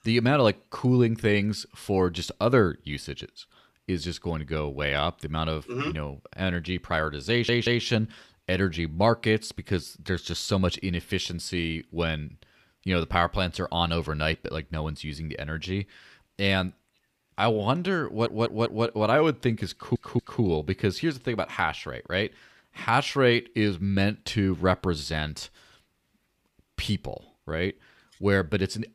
the amount of like cooling things for just other usages is just going to go way up the amount of mm-hmm. you know energy prioritization energy markets because there's just so much inefficiency when you know the power plants are on overnight but like no one's using the energy and I wonder what what I would think is cool because here's the thing about hash rate right hash rate is meant to represent people right where but it's an